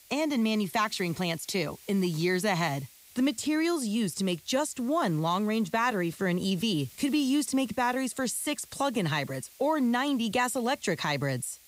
and in manufacturing plants too in the years ahead the materials used to make just one long range battery for an EV could be used to make batteries for six plug-in hybrids or 90 gas electric hybrids